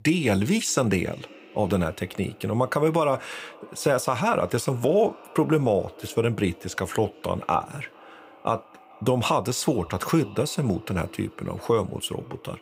delvis en del av den här tekniken. Och Man kan väl bara säga så här att det som var problematiskt för den brittiska flottan är att de hade svårt att skydda sig mot den här typen av sjömålsrobotar.